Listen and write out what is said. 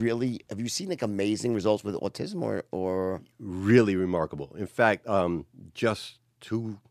have you seen like amazing results with autism? or, or... Really remarkable. In fact, um, just two,